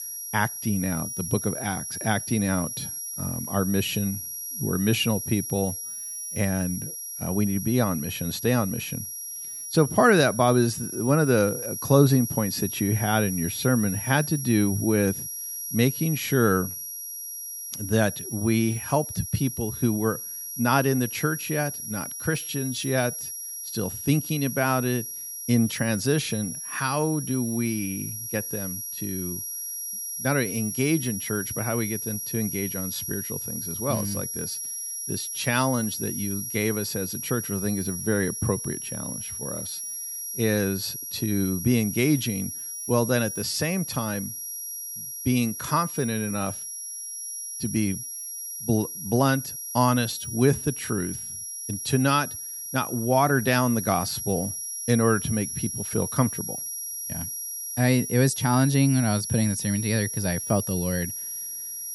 acting out the book of Acts, acting out um, our mission. We're missional people and uh, we need to be on mission, stay on mission. So, part of that, Bob, is one of the closing points that you had in your sermon had to do with making sure that we helped people who were not in the church yet, not Christians yet, still thinking about it. In transition, how do we get them to not only engage in church, but how we get them to engage on spiritual things as well? Mm-hmm. It's like this this challenge that you gave us as a church. Which I think is a very appropriate challenge for us: is to be engaging. while then at the same time, being confident enough to be bl- blunt, honest with the truth, and to not not water down the gospel. In order to make people feel comfortable, yeah i it was challenging when I was putting the sermon together because I felt the Lord